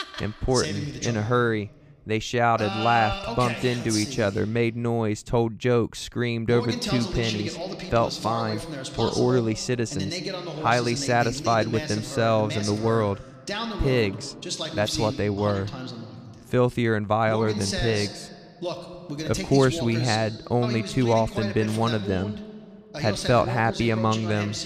important, in a hurry. They shouted, laughed, bumped into each other, made noise, told jokes, screamed over the two pennies, felt fine, were orderly citizens, highly satisfied with themselves and the world pigs that's what they were filthier and viler than pigs of course we had only too often been one of them had felt happy among them